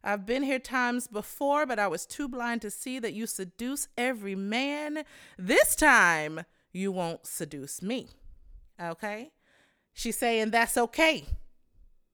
I've been here times before, but I was too blind to see that you seduce every man. This time you won't seduce me, okay? She's saying that's okay.